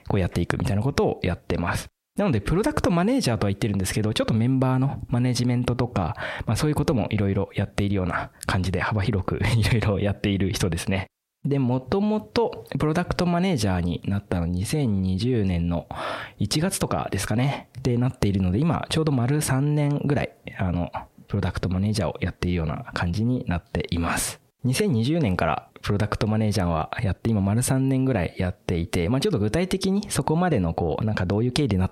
こうやっていくみたいなことをやってます。なので、プロダクトマネージャーとは言ってるんですけど、ちょっとメンバーのマネジメントとか、まあそういうこともいろいろやっているような感じで、幅広くいろいろやっている人ですね。で、もともと、プロダクトマネージャーになったの2020年の1月とかですかね、でなっているので、今ちょうど丸3年ぐらい、あの、プロダクトマネージャーをやっているような感じになっています。2020年から、プロダクトマネージャーはやって、今丸3年ぐらいやっていて、まあ、ちょっと具体的にそこまでのこう、なんかどういう経緯にな